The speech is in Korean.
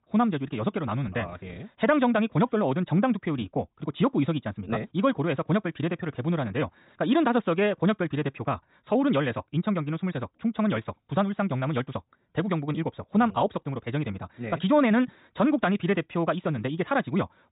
호남, 제주 이렇게 6개로 나누는데 아, 네. 해당 정당이 권역별로 얻은 정당 득표율이 있고 그리고 지역구 의석이 있지 않습니까? 네. 이걸 고려해서 권역별 비례대표를 배분을 하는데요. 그러니까 75석의 권역별 비례대표가 서울은 14석, 인천, 경기는 23석, 충청은 10석, 부산, 울산, 경남은 12석, 대구, 경북은 7석, 호남 음. 9석 등으로 배정이 됩니다. 네. 그러니까 기존에는 전국 단위 비례대표가 있었는데 이게 사라지고요.